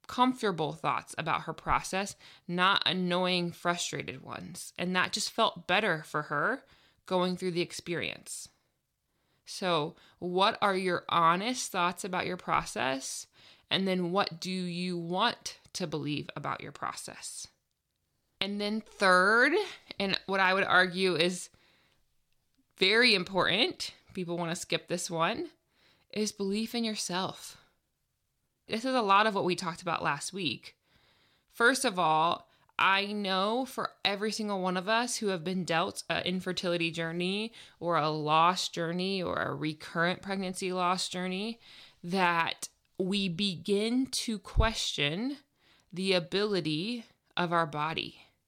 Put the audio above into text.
comfortable thoughts about her process, not annoying, frustrated ones. And that just felt better for her going through the experience. So, what are your honest thoughts about your process? And then, what do you want to believe about your process? And then, third, and what I would argue is very important, people want to skip this one, is belief in yourself. This is a lot of what we talked about last week. First of all, I know for every single one of us who have been dealt an infertility journey or a loss journey or a recurrent pregnancy loss journey that. We begin to question the ability of our body,